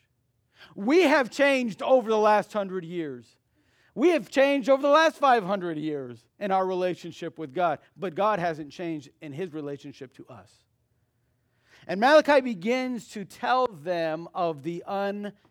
We have changed over the last hundred years, we have changed over the last 500 years in our relationship with God, but God hasn't changed in his relationship to us. And Malachi begins to tell them of the